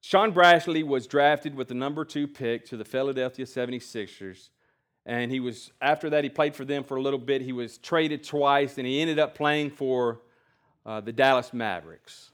Sean Brashley was drafted with the number two pick to the Philadelphia 76ers. And he was, after that, he played for them for a little bit. He was traded twice and he ended up playing for uh, the Dallas Mavericks.